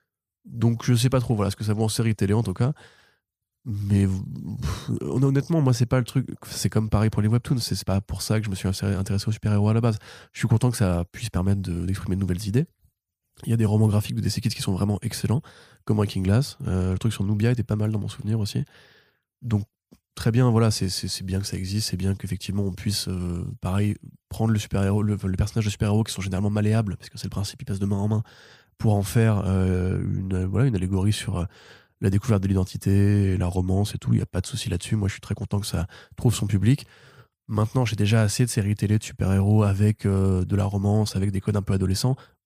Donc je ne sais pas trop voilà ce que ça vaut en série télé, en tout cas mais pff, honnêtement moi c'est pas le truc c'est comme pareil pour les webtoons c'est, c'est pas pour ça que je me suis intéressé au super héros à la base je suis content que ça puisse permettre de, d'exprimer de nouvelles idées il y a des romans graphiques de des Kids qui sont vraiment excellents comme Wrecking Glass euh, le truc sur Nubia était pas mal dans mon souvenir aussi donc très bien voilà c'est, c'est, c'est bien que ça existe c'est bien qu'effectivement on puisse euh, pareil prendre le super héros le enfin, personnage de super héros qui sont généralement malléables parce que c'est le principe qui passe de main en main pour en faire euh, une voilà, une allégorie sur euh, la découverte de l'identité, la romance et tout, il n'y a pas de souci là-dessus. Moi, je suis très content que ça trouve son public. Maintenant, j'ai déjà assez de séries télé de super-héros avec euh, de la romance, avec des codes un peu adolescents